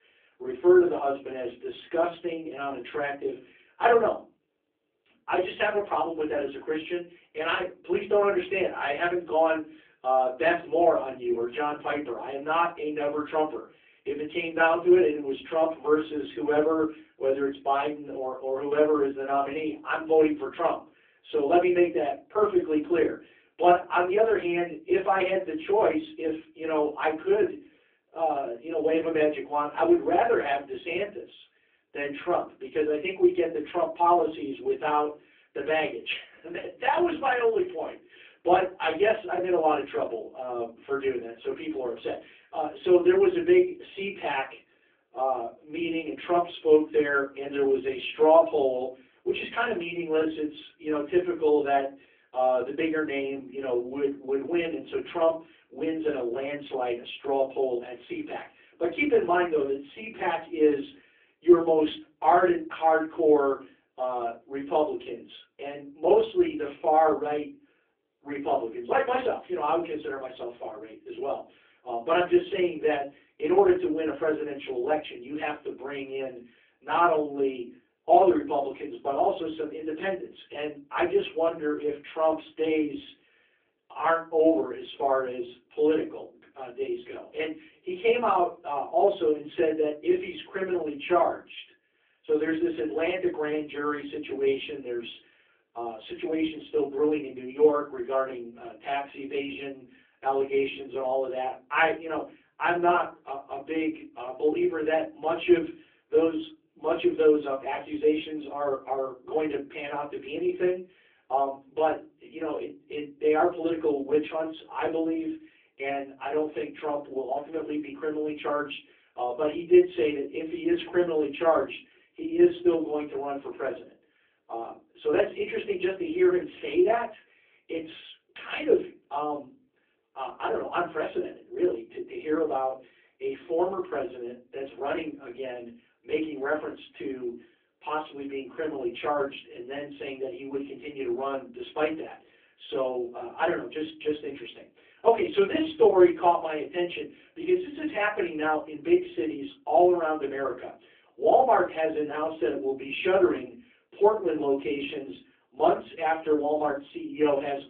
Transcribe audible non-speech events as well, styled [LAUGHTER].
refer to the husband as disgusting and unattractive. I don't know. I just have a problem with that as a Christian, and I please don't understand. I haven't gone uh, Beth Moore on you or John Piper. I am not a never Trumper. If it came down to it, and it was Trump versus whoever, whether it's Biden or or whoever is the nominee, I'm voting for Trump. So let me make that perfectly clear. But on the other hand, if I had the choice, if you know I could, uh, you know, wave a magic wand, I would rather have DeSantis. Than Trump because I think we get the Trump policies without the baggage. [LAUGHS] that was my only point, but I guess I'm in a lot of trouble uh, for doing that. So people are upset. Uh, so there was a big CPAC uh, meeting and Trump spoke there, and there was a straw poll, which is kind of meaningless. It's you know typical that uh, the bigger name you know would would win, and so Trump wins in a landslide a straw poll at CPAC. But keep in mind though that CPAC is. Your most ardent, hardcore uh, Republicans, and mostly the far right Republicans like myself. You know, I would consider myself far right as well. Um, but I'm just saying that in order to win a presidential election, you have to bring in not only all the Republicans, but also some independents. And I just wonder if Trump's days aren't over as far as political uh, days go and he came out uh, also and said that if he's criminally charged so there's this atlanta grand jury situation there's uh, situation still brewing in new york regarding uh, tax evasion allegations and all of that i you know i'm not a, a big uh, believer that much of those much of those um, accusations are are going to pan out to be anything um, but you know, it it they are political witch hunts, I believe, and I don't think Trump will ultimately be criminally charged. Uh, but he did say that if he is criminally charged, he is still going to run for president. Um, so that's interesting just to hear him say that. It's kind of um, uh, I don't know, unprecedented really to to hear about a former president that's running again, making reference to possibly being criminally charged and then saying that he would continue to run despite that so uh, i don't know just just interesting okay so this story caught my attention because this is happening now in big cities all around america walmart has announced that it will be shuttering portland locations months after walmart ceo has